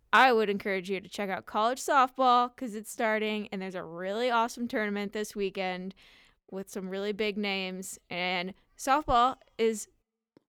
I would encourage you to check out college softball because it's starting and there's a really awesome tournament this weekend with some really big names. And softball is.